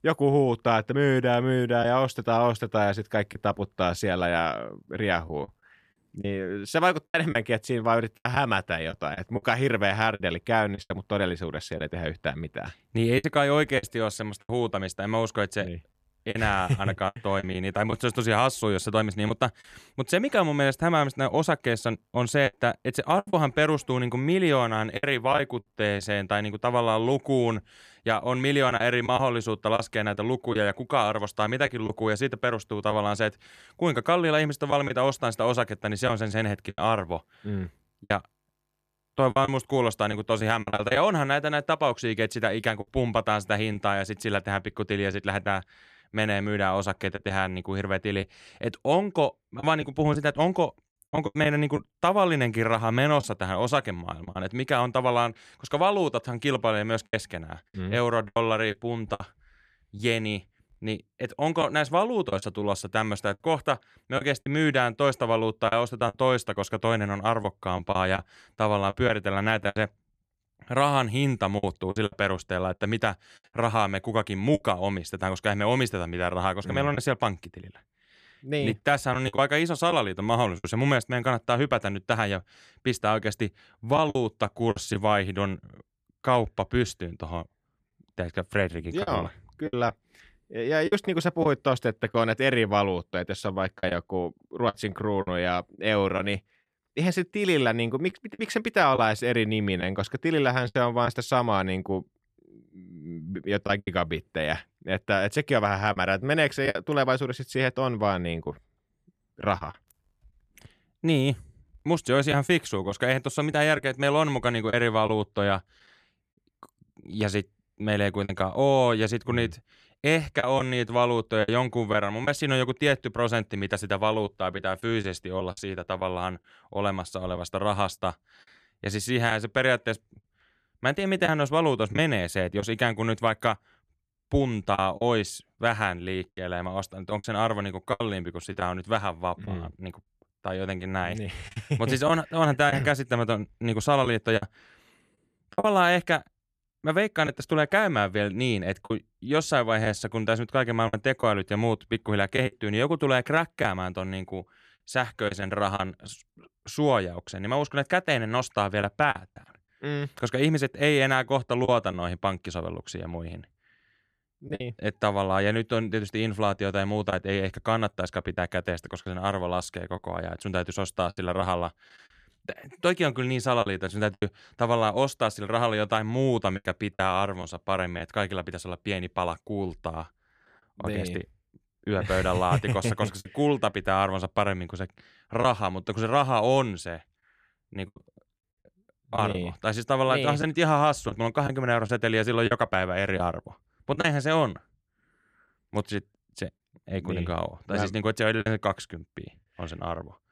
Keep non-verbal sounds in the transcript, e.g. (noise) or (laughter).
joku huutaa, että myydään, myydään ja ostetaan, ostetaan ja sitten kaikki taputtaa siellä ja riehuu. Niin se vaikuttaa enemmänkin, että siinä vaan yrittää hämätä jotain. Että mukaan hirveä härdeli käynnissä, mutta todellisuudessa siellä ei tehdä yhtään mitään. Niin ei se kai oikeasti ole semmoista huutamista. En mä usko, että se niin enää ainakaan toimii. Niin, tai musta se olisi tosi hassu, jos se toimisi niin. Mutta, mutta, se, mikä on mun mielestä hämäämistä osakkeessa, on se, että, et se arvohan perustuu niin miljoonaan eri vaikutteeseen tai niin kuin tavallaan lukuun. Ja on miljoona eri mahdollisuutta laskea näitä lukuja ja kuka arvostaa mitäkin lukuja, Ja siitä perustuu tavallaan se, että kuinka kalliilla ihmistä on valmiita ostamaan sitä osaketta, niin se on sen sen hetkinen arvo. Mm. Ja Toi vaan musta kuulostaa niin tosi hämärältä ja onhan näitä näitä tapauksia, että sitä ikään kuin pumpataan sitä hintaa ja sitten sillä tehdään pikkutili ja sitten lähdetään menee, myydään osakkeita, tehdään niin kuin hirveä tili. Et onko, mä vaan niin kuin puhun sitä, että onko, onko meidän niin kuin tavallinenkin raha menossa tähän osakemaailmaan, että mikä on tavallaan, koska valuutathan kilpailee myös keskenään, mm. euro, dollari, punta, jeni, niin et onko näissä valuutoissa tulossa tämmöistä, että kohta me oikeasti myydään toista valuuttaa ja ostetaan toista, koska toinen on arvokkaampaa ja tavallaan pyöritellään näitä ja se rahan hinta muuttuu sillä perusteella, että mitä rahaa me kukakin mukaan omistetaan, koska emme me omisteta mitään rahaa, koska mm. meillä on ne siellä pankkitilillä. Niin. Niin tässä on niin kuin aika iso salaliiton mahdollisuus, ja mun mielestä meidän kannattaa hypätä nyt tähän ja pistää oikeasti valuuttakurssivaihdon kauppa pystyyn tuohon Fredrikin kautta. Joo, Karola. kyllä. Ja just niin kuin sä puhuit tuosta, että kun on näitä eri valuuttoja, jos on vaikka joku ruotsin kruunu ja euro, niin eihän se tilillä, niin kuin, mik, mik, mik sen pitää olla edes eri niminen, koska tilillähän se on vain sitä samaa niin kuin, jotain gigabittejä, että, että, sekin on vähän hämärää, että meneekö se tulevaisuudessa sit siihen, että on vain niin rahaa. raha. Niin, musta se olisi ihan fiksua, koska eihän tuossa ole mitään järkeä, että meillä on muka niin kuin eri valuuttoja ja sitten meillä ei kuitenkaan ole ja sit kun niitä Ehkä on niitä valuuttoja jonkun verran, mun mielestä siinä on joku tietty prosentti, mitä sitä valuuttaa pitää fyysisesti olla siitä tavallaan olemassa olevasta rahasta. Ja siis siihen se periaatteessa, mä en tiedä, mitenhän olisi valuutos menee se, että jos ikään kuin nyt vaikka puntaa olisi vähän liikkeelle ja mä ostan, että onko sen arvo niin kuin kalliimpi, kun sitä on nyt vähän vapaa, mm. niin kuin, tai jotenkin näin. Niin. Mutta siis on, onhan tämä ihan käsittämätön niin salaliitto ja tavallaan ehkä. Mä veikkaan, että tässä tulee käymään vielä niin, että kun jossain vaiheessa, kun tässä nyt kaiken maailman tekoälyt ja muut pikkuhiljaa kehittyy, niin joku tulee kräkkäämään tuon niin sähköisen rahan suojauksen, niin mä uskon, että käteinen nostaa vielä päätään. Mm. Koska ihmiset ei enää kohta luota noihin pankkisovelluksiin ja muihin. Niin. Et, et tavallaan, ja nyt on tietysti inflaatio tai muuta, että ei ehkä kannattaisikaan pitää käteistä, koska sen arvo laskee koko ajan. Et sun täytyisi ostaa sillä rahalla. Toki on kyllä niin salaliitto, että täytyy tavallaan ostaa sillä rahalla jotain muuta, mikä pitää arvonsa paremmin, että kaikilla pitäisi olla pieni pala kultaa oikeasti niin. yöpöydän laatikossa, (laughs) koska se kulta pitää arvonsa paremmin kuin se raha, mutta kun se raha on se niin kuin arvo, niin. tai siis tavallaan, että niin. se nyt ihan hassu, että minulla on 20 euro seteliä ja sillä on joka päivä eri arvo, mutta näinhän se on, mutta sit se ei kuitenkaan niin. ole, tai Mä... siis niin kuin, että se on edelleen se 20 on sen arvo